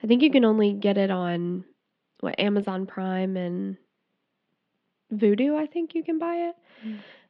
i think you can only get it on what Amazon Prime and voodoo i think you can buy it